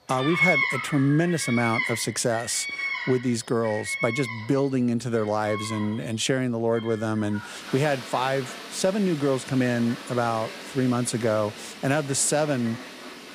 Uh, we've had a tremendous amount of success with these girls by just building into their lives and, and sharing the lord with them and we had five seven new girls come in about three months ago and out of the seven